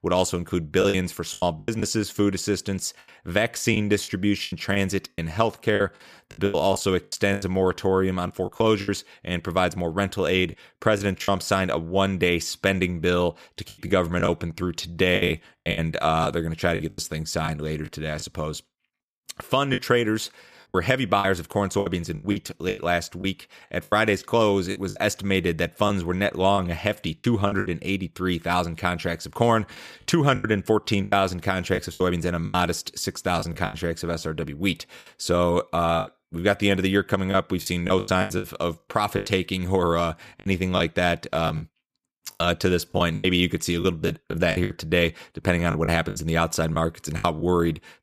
would also include billions for small businesses, food assistance, Vaccine distribution, transit, and health care. The bill also extends a moratorium on foreclosures and provides more rental aid. President Trump signed a one day spending bill to keep the government open through today, and uh, they're going to try to get this thing signed later today, I suppose. Fund to traders were heavy buyers of corn soybeans and wheat late last week at Friday's close it was estimated that funds were net long a hefty 283,000 contracts of corn 214,000 contracts of soybeans and a modest 6,000 contracts of SRW wheat so uh we've got the end of the year coming up we've seen no signs of, of profit taking or uh, anything like that um uh, to this point, maybe you could see a little bit of that here today, depending on what happens in the outside markets and how worried